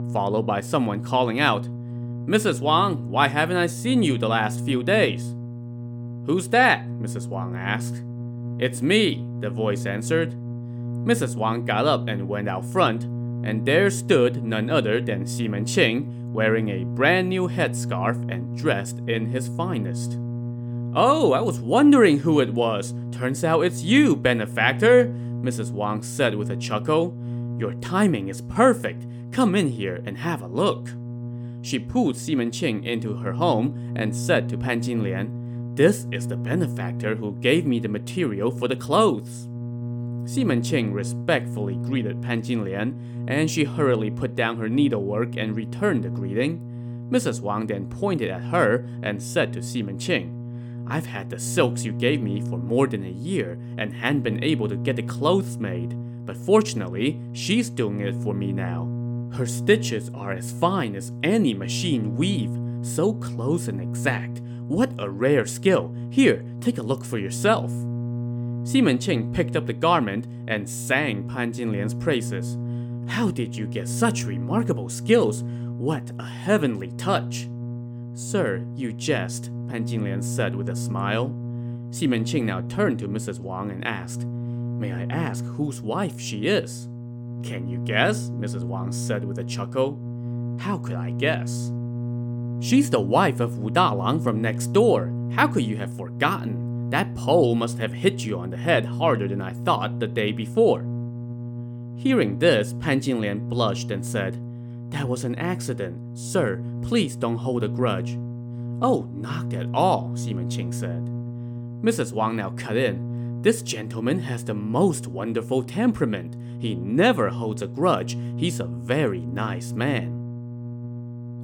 followed by someone calling out, Mrs. Wang, why haven't I seen you the last few days? Who's that? Mrs. Wang asked. It's me, the voice answered. Mrs. Wang got up and went out front, and there stood none other than Simon Qing, wearing a brand new headscarf and dressed in his finest. Oh, I was wondering who it was. Turns out it's you, benefactor, Mrs. Wang said with a chuckle. Your timing is perfect. Come in here and have a look. She pulled Simon Qing into her home and said to Pan Lian, This is the benefactor who gave me the material for the clothes. Simen Qing respectfully greeted Pan Jinlian, and she hurriedly put down her needlework and returned the greeting. Mrs. Wang then pointed at her and said to Simon Qing, I've had the silks you gave me for more than a year and hadn't been able to get the clothes made. But fortunately, she's doing it for me now. Her stitches are as fine as any machine weave, so close and exact. What a rare skill! Here, take a look for yourself. Ximen Qing picked up the garment and sang Pan Jinlian's praises. How did you get such remarkable skills? What a heavenly touch, sir! You jest. Pan Lian said with a smile. Xi Qing now turned to Mrs. Wang and asked, May I ask whose wife she is? Can you guess? Mrs. Wang said with a chuckle. How could I guess? She's the wife of Wu Dalang from next door. How could you have forgotten? That pole must have hit you on the head harder than I thought the day before. Hearing this, Pan Jinlian blushed and said, That was an accident. Sir, please don't hold a grudge. Oh, not at all, Siemens Ching said. Mrs. Wang now cut in. This gentleman has the most wonderful temperament. He never holds a grudge. He's a very nice man.